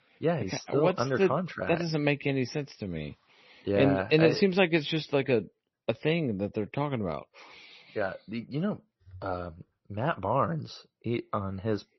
Yeah, like, he's still what's under the, contract. That doesn't make any sense to me. Yeah. And, and I, it seems like it's just like a, a thing that they're talking about. Yeah. You know, uh, Matt Barnes he, on his